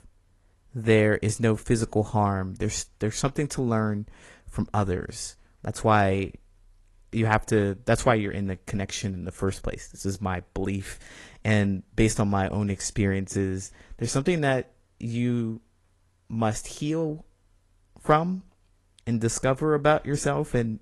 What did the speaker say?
there is no physical harm there's there's something to learn from others that's why you have to that's why you're in the connection in the first place this is my belief and based on my own experiences there's something that you must heal from and discover about yourself and